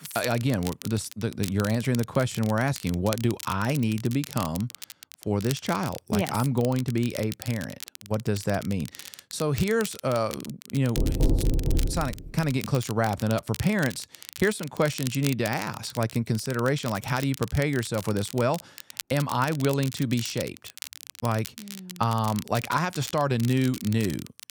Again, we're, this, the, the, you're answering the question we're asking: What do I need to become for this child? Like, yes. I'm going to be a parent. What does that mean? So here's, uh, you know, kind of getting close to wrapping it up for parents. Here's some questions you need to ask, like in consideration: Like, how do you prepare yourself for this? Well, am I willing to be shaped? Like, um, like I have to start a new new.